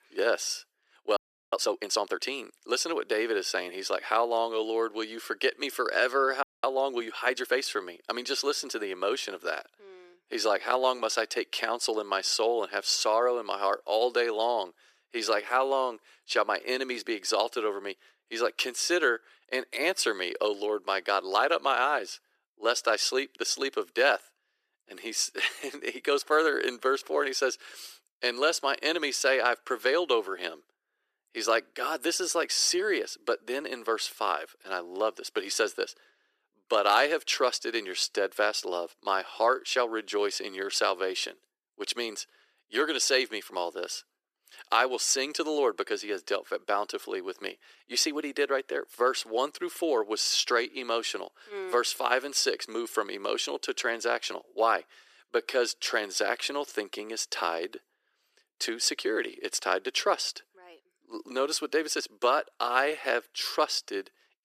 Yes. Well, so in Psalm thirteen, listen to what David is saying. He's like, "How long, O oh Lord, will you forget me forever? How long will you hide your face from me?" I mean, just listen to the emotion of that. Hmm he's like how long must i take counsel in my soul and have sorrow in my heart all day long he's like how long shall my enemies be exalted over me he's like consider and answer me o lord my god light up my eyes lest i sleep the sleep of death and he's he goes further in verse four and he says unless my enemies say i've prevailed over him he's like god this is like serious but then in verse five and i love this but he says this but i have trusted in your steadfast love my heart shall rejoice in your salvation which means you're going to save me from all this i will sing to the lord because he has dealt bountifully with me you see what he did right there verse 1 through 4 was straight emotional mm. verse 5 and 6 move from emotional to transactional why because transactional thinking is tied to security it's tied to trust right. notice what david says but i have trusted